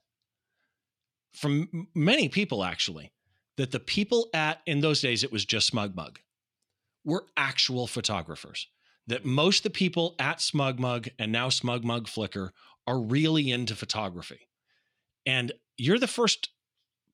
from many people actually that the people at in those days it was just Smugmug were actual photographers. That most of the people at Smugmug and now Smugmug Flickr are really into photography and you're the first